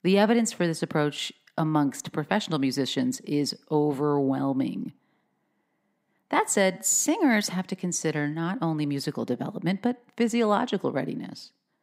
The evidence for this approach amongst professional musicians is overwhelming. That said, singers have to consider not only musical development, but physiological readiness.